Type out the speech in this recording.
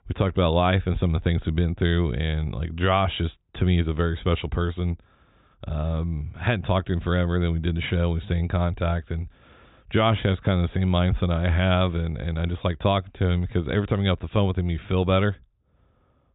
We talked about life and some of the things we've been through, and like Josh, is to me is a very special person. I um, hadn't talked to him forever. Then we did the show. We've in contact, and Josh has kind of the same mindset I have, and and I just like talking to him because every time you get off the phone with him, you feel better.